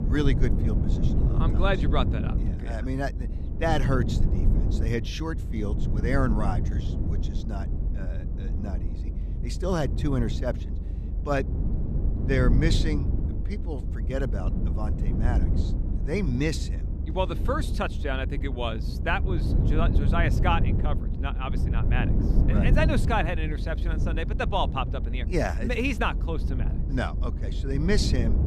really good field position a lot I'm of times. I'm glad you brought that up. Yeah, I mean that, that hurts the defense. They had short fields with Aaron Rodgers, which is not uh, uh, not easy. They still had two interceptions, but they're missing. People forget about Avante Maddox. They miss him. Well, the first touchdown, I think it was that was Jos- Josiah Scott in coverage. Not obviously not Maddox, and, right. and I know Scott had an interception on Sunday, but the ball popped up in the air. Yeah, he's not close to Maddox. No, okay. So they miss him.